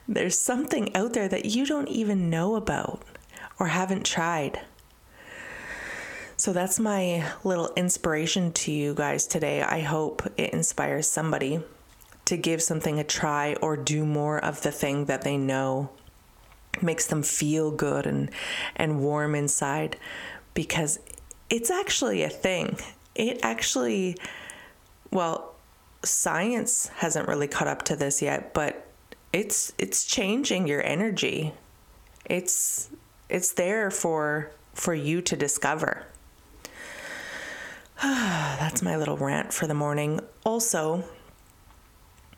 There's something out there that you don't even know about or haven't tried. So, that's my little inspiration to you guys today. I hope it inspires somebody to give something a try or do more of the thing that they know makes them feel good and, and warm inside because it's actually a thing it actually well science hasn't really caught up to this yet but it's it's changing your energy it's it's there for for you to discover oh, that's my little rant for the morning also